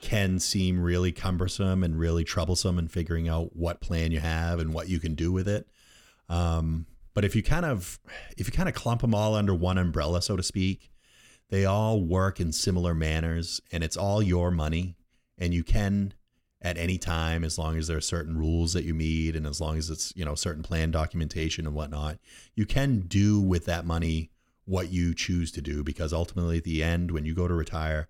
can seem really cumbersome and really troublesome in figuring out what plan you have and what you can do with it um but if you kind of if you kind of clump them all under one umbrella so to speak they all work in similar manners and it's all your money and you can at any time as long as there are certain rules that you meet and as long as it's you know certain plan documentation and whatnot you can do with that money what you choose to do because ultimately at the end when you go to retire